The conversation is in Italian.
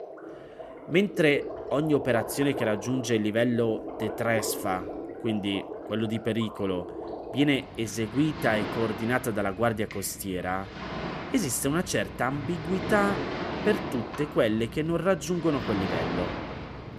Mentre ogni operazione che raggiunge il livello de tresfa, quindi quello di pericolo viene eseguita e coordinata dalla Guardia Costiera, esiste una certa ambiguità per tutte quelle che non raggiungono quel livello.